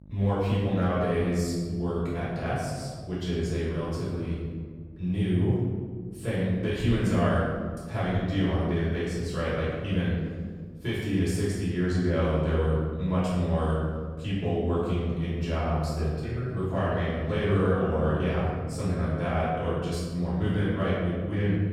More people nowadays work at desks, which is a relatively new thing that humans are having to do on a daily basis, right? Like even. Fifty to sixty years ago, there were much more people working in jobs that labor. required manual labor, or yeah, something like that, or just more movement. Right? We we didn't.